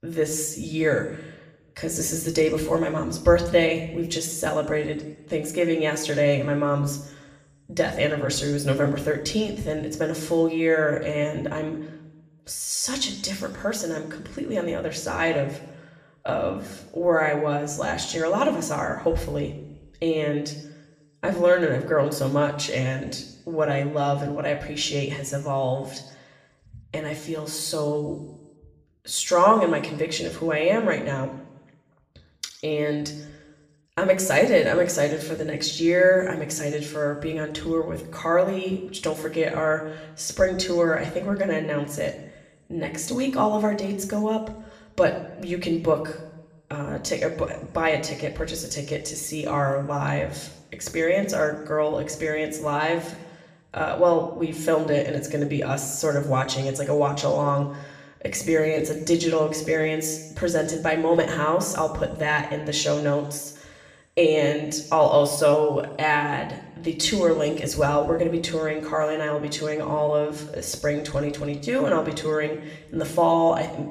this year cuz this is the day before my mom's birthday. We've just celebrated Thanksgiving yesterday and my mom's death anniversary was November 13th and it's been a full year and I'm such a different person. I'm completely on the other side of of where I was last year. A lot of us are hopefully. And I've learned and I've grown so much and what I love and what I appreciate has evolved and I feel so strong in my conviction of who i am right now and i'm excited i'm excited for the next year i'm excited for being on tour with carly which don't forget our spring tour i think we're going to announce it next week all of our dates go up but you can book uh ticket or b- buy a ticket purchase a ticket to see our live experience our girl experience live uh, well we filmed it and it's going to be us sort of watching it's like a watch along experience a digital experience presented by Moment House. I'll put that in the show notes and I'll also add the tour link as well. We're going to be touring Carly and I will be touring all of spring 2022 and I'll be touring in the fall. I